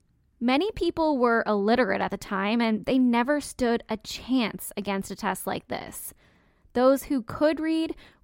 Many people were illiterate at the time, and they never stood a chance against a test like this. Those who could read